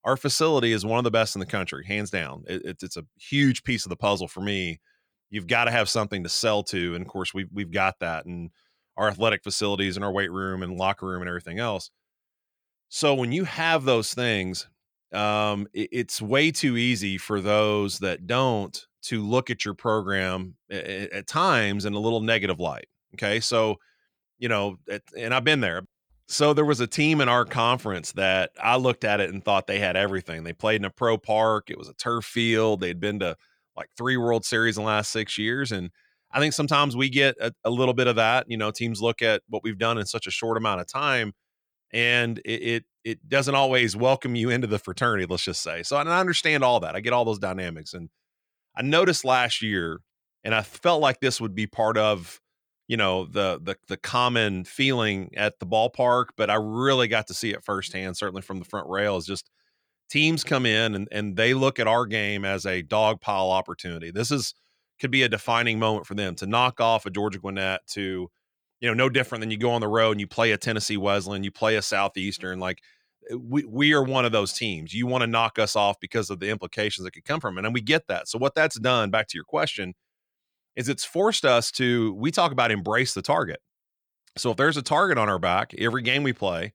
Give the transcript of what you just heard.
our facility is one of the best in the country hands down it, it, it's a huge piece of the puzzle for me you've got to have something to sell to and of course we we've, we've got that in our athletic facilities and our weight room and locker room and everything else so when you have those things um it, it's way too easy for those that don't to look at your program at, at times in a little negative light okay so you know at, and i've been there so there was a team in our conference that i looked at it and thought they had everything they played in a pro park it was a turf field they'd been to like three World Series in the last six years, and I think sometimes we get a, a little bit of that. You know, teams look at what we've done in such a short amount of time, and it it, it doesn't always welcome you into the fraternity. Let's just say. So I, and I understand all that. I get all those dynamics, and I noticed last year, and I felt like this would be part of, you know, the the the common feeling at the ballpark. But I really got to see it firsthand, certainly from the front rails, just. Teams come in and, and they look at our game as a dogpile opportunity. This is, could be a defining moment for them to knock off a Georgia Gwinnett. To, you know, no different than you go on the road and you play a Tennessee Wesleyan, you play a Southeastern. Like, we we are one of those teams. You want to knock us off because of the implications that could come from it, and we get that. So what that's done. Back to your question, is it's forced us to we talk about embrace the target. So if there's a target on our back every game we play,